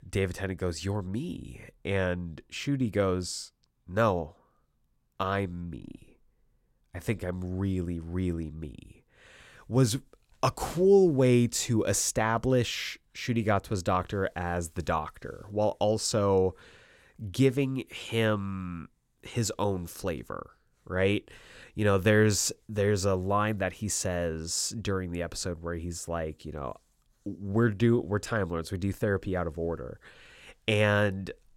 David Tennant goes, You're me. And Shooty goes, No, I'm me i think i'm really really me was a cool way to establish shudigatwa's doctor as the doctor while also giving him his own flavor right you know there's there's a line that he says during the episode where he's like you know we're do we're time lords we do therapy out of order and